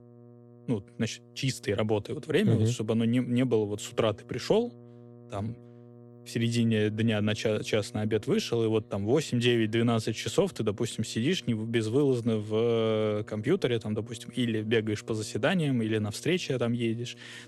ну значит чистой работы вот время, uh-huh. вот, чтобы оно не не было вот с утра ты пришел там в середине дня на час, час на обед вышел, и вот там 8, 9, 12 часов ты, допустим, сидишь не безвылазно в компьютере, там, допустим, или бегаешь по заседаниям, или на встрече там